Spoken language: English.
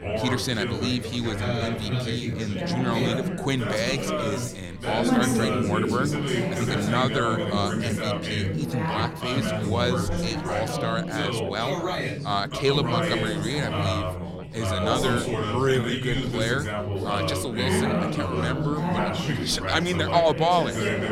Peterson. I believe he was an MVP in the Junior All-Native. Quinn Baggs is an All-Star. Drayton Waterberg, I think another uh, MVP. Ethan Blackface was a All-Star as well. Uh, Caleb Montgomery-Reed, I believe, is another really good player. Uh, Jesse Wilson, I can't remember, but I'm pretty sure. I mean, they're all ballers.